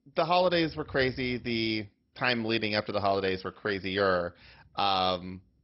the holidays were crazy the time leading up to the holidays were crazier, um